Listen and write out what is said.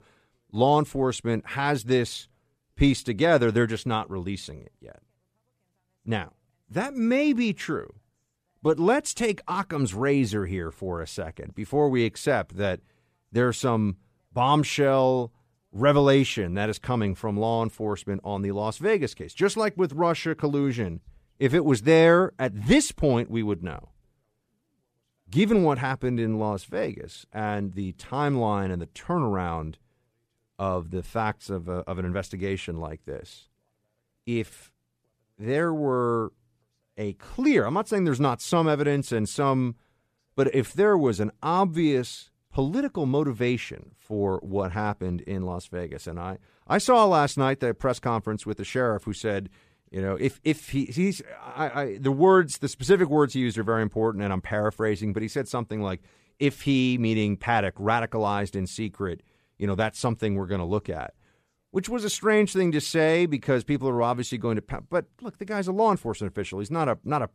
Law enforcement has this piece together. They're just not releasing it yet. Now, that may be true, but let's take Occam's razor here for a second before we accept that there's some bombshell revelation that is coming from law enforcement on the Las Vegas case. Just like with Russia collusion, if it was there at this point, we would know. Given what happened in Las Vegas and the timeline and the turnaround of the facts of, a, of an investigation like this if there were a clear i'm not saying there's not some evidence and some but if there was an obvious political motivation for what happened in las vegas and i, I saw last night the press conference with the sheriff who said you know if if he he's I, I, the words the specific words he used are very important and i'm paraphrasing but he said something like if he meaning paddock radicalized in secret you know that's something we're going to look at, which was a strange thing to say because people are obviously going to. But look, the guy's a law enforcement official; he's not a not a